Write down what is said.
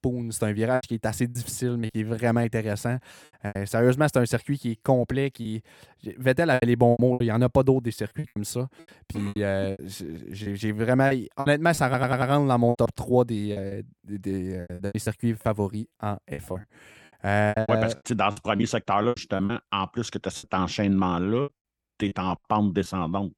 c'est un virage qui est assez difficile, mais qui est vraiment intéressant. Euh, sérieusement, c'est un circuit qui est complet, qui... Vettel avait les bons mots. Là. Il n'y en a pas d'autres des circuits comme ça. Puis, euh, j'ai, j'ai vraiment... Honnêtement, ça rentre dans mon top 3 des, euh, des, euh, de mes circuits favoris en F1. Euh... Oui, parce que es tu sais, dans ce premier secteur-là, justement. En plus que tu as cet enchaînement-là, tu es en pente descendante.